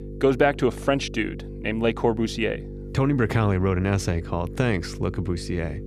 goes back to a French dude named Le Corbusier. Tony Bercali wrote an essay called Thanks, Le Corbusier